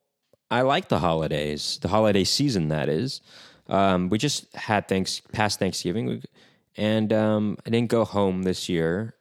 i like the holidays the holiday season that is um, we just had thanks past thanksgiving and um, i didn't go home this year